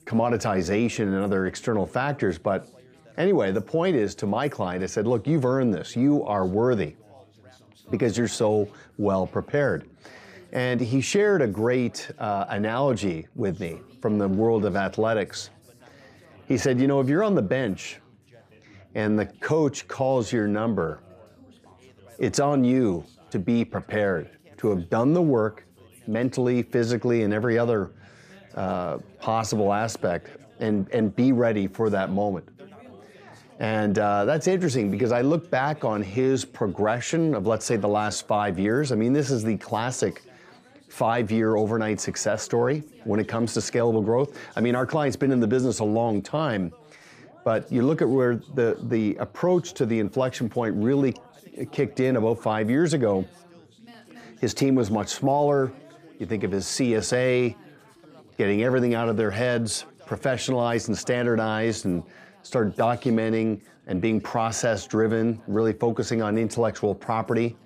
commoditization and other external factors. But anyway, the point is to my client, I said, Look, you've earned this, you are worthy because you're so well prepared. And he shared a great uh, analogy with me from the world of athletics. He said, You know, if you're on the bench and the coach calls your number, it's on you to be prepared to have done the work mentally, physically, and every other uh, possible aspect and, and be ready for that moment. And uh, that's interesting because I look back on his progression of, let's say, the last five years. I mean, this is the classic. Five year overnight success story when it comes to scalable growth. I mean, our client's been in the business a long time, but you look at where the, the approach to the inflection point really kicked in about five years ago. His team was much smaller. You think of his CSA getting everything out of their heads, professionalized and standardized, and started documenting and being process driven, really focusing on intellectual property.